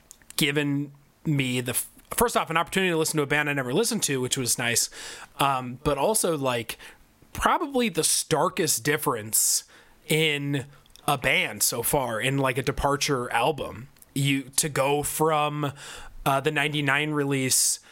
given me the first off an opportunity to listen to a band i never listened to, which was nice. Um, but also like probably the starkest difference in a band so far in like a departure album, you to go from uh, the 99 release